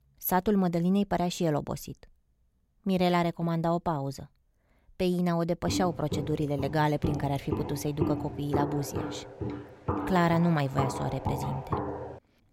Satul Mădălinei părea și el obosit. Mirela recomanda o pauză, pe Ina o depășeau procedurile legale prin care ar fi putut să-i ducă copiii la Buziaș. Clara nu mai voia să o reprezinte.